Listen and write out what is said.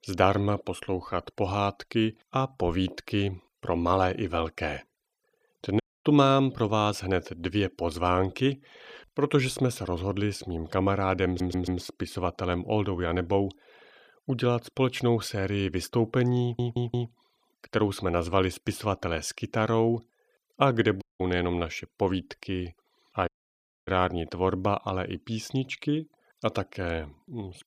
zdarma poslouchat pohádky a povídky pro malé i velké. Dnes tu mám pro vás hned dvě pozvánky, protože jsme se rozhodli s mým kamarádem, spisovatelem Oldou Janebou, udělat společnou sérii vystoupení, kterou jsme nazvali Spisovatelé s Kytarou, a kde budou nejenom naše povídky, a literární tvorba, ale i písničky a také